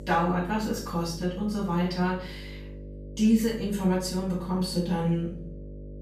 dauert, was es kostet und so weiter. Diese Information bekommst du dann,